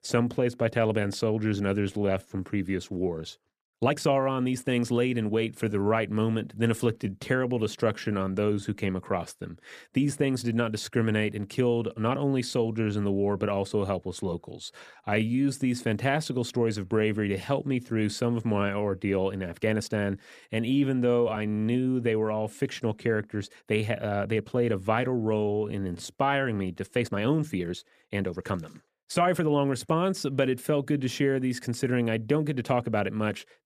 some placed by Taliban soldiers and others left from previous wars. Like Sauron, these things laid in wait for the right moment, then inflicted terrible destruction on those who came across them. These things did not discriminate and killed not only soldiers in the war but also helpless locals. I used these fantastical stories of bravery to help me through some of my ordeal in Afghanistan. And even though I knew they were all fictional characters, they ha- uh, they had played a vital role in inspiring me to face my own fears and overcome them. Sorry for the long response, but it felt good to share these considering i don 't get to talk about it much.